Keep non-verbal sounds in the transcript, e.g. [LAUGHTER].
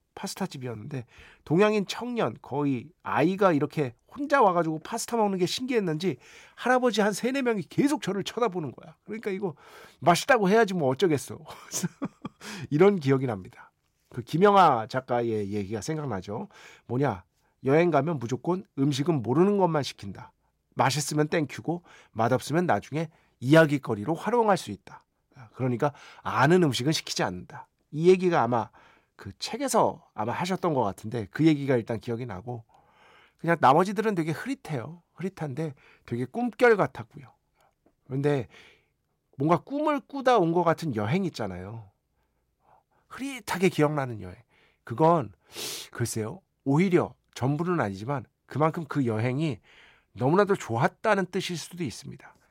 파스타 집이었는데, 동양인 청년, 거의 아이가 이렇게 혼자 와가지고 파스타 먹는 게 신기했는지, 할아버지 한 3, 4명이 계속 저를 쳐다보는 거야. 그러니까 이거 맛있다고 해야지 뭐 어쩌겠어. [LAUGHS] 이런 기억이 납니다. 그, 김영아 작가의 얘기가 생각나죠. 뭐냐. 여행 가면 무조건 음식은 모르는 것만 시킨다. 맛있으면 땡큐고 맛없으면 나중에 이야기거리로 활용할 수 있다. 그러니까 아는 음식은 시키지 않는다. 이 얘기가 아마 그 책에서 아마 하셨던 것 같은데 그 얘기가 일단 기억이 나고 그냥 나머지들은 되게 흐릿해요. 흐릿한데 되게 꿈결 같았고요. 그런데 뭔가 꿈을 꾸다 온것 같은 여행 있잖아요. 흐릿하게 기억나는 여행. 그건 글쎄요. 오히려 전부는 아니지만 그만큼 그 여행이 너무나도 좋았다는 뜻일 수도 있습니다.